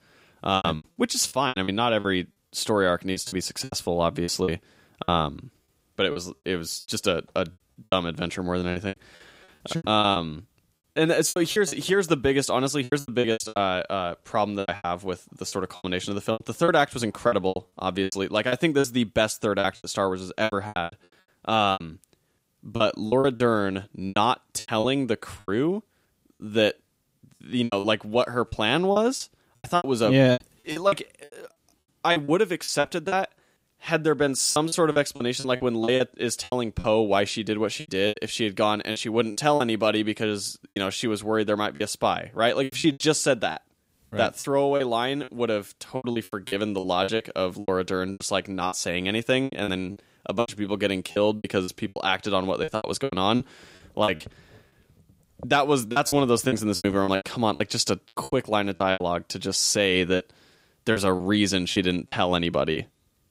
um, right. which is fine. I mean, not every story arc needs to be successful, obviously. Um, but it was, it was just a, a dumb adventure more than anything. Sure. Um, and so here's here's the biggest honestly here's the biggest uh, uh, problem that I have with the sort of culmination of the film. The third act was incredible, obviously. Like I think this is the best third act that Star Wars has ever had. Um, but Laura Dern not telling the crew that you know like what her plan was, I thought was a yeah. it, like I would have accepted that. Had there been some sort of explanation, like when Leia is telling Poe why she did what she did, if she had gone and she wouldn't tell anybody because, you know, she was worried there might be a spy, right? Like if she had just said that, right. that throwaway line would have totally forgiven the logic of Laura Dern just like not saying anything and then a bunch of people getting killed because people acted on what they thought was going on. Like that was that's one of those things in this movie where I'm like, come on, like just a quick line of dialogue to just say that there's a reason she didn't tell anybody